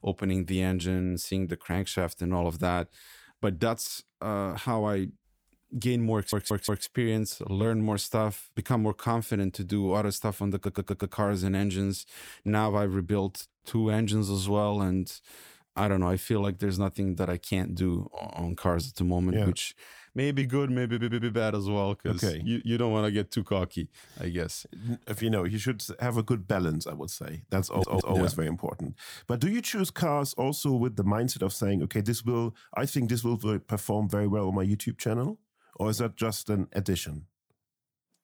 opening the engine, seeing the crankshaft and all of that. But that's uh, how I gain more experience, learn more stuff, become more confident to do other stuff on the cars and engines. Now I've rebuilt two engines as well and i don't know i feel like there's nothing that i can't do on cars at the moment yeah. which may be good may be bad as well because okay. you, you don't want to get too cocky i guess if you know you should have a good balance i would say that's always yeah. very important but do you choose cars also with the mindset of saying okay this will i think this will perform very well on my youtube channel or is that just an addition